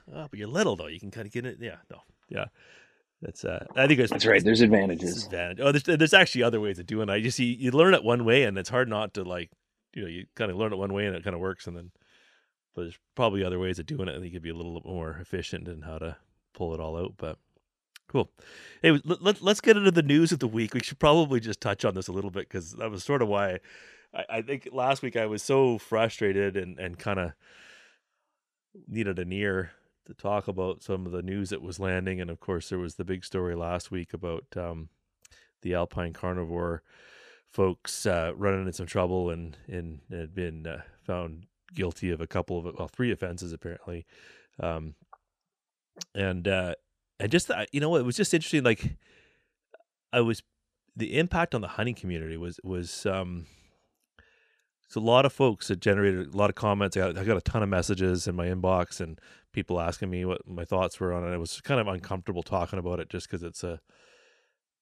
oh, but you're little though. You can kind of get it. Yeah. No. Yeah. That's. Uh, I think that's right. There's advantages. There's, advantage. oh, there's, there's actually other ways of doing. I just see, you learn it one way, and it's hard not to like. You know, you kind of learn it one way, and it kind of works, and then. But there's probably other ways of doing it. I think it'd be a little more efficient in how to pull it all out. But cool. Anyway, hey, let's let's get into the news of the week. We should probably just touch on this a little bit because that was sort of why I, I think last week I was so frustrated and and kind of needed an ear to talk about some of the news that was landing. And of course, there was the big story last week about um, the Alpine Carnivore folks uh, running into some trouble and and had been uh, found guilty of a couple of, well, three offenses apparently. Um And, uh and just, the, you know, it was just interesting, like, I was, the impact on the hunting community was, was, um, it's a lot of folks that generated a lot of comments. I got, I got a ton of messages in my inbox and people asking me what my thoughts were on it. I was kind of uncomfortable talking about it just because it's a,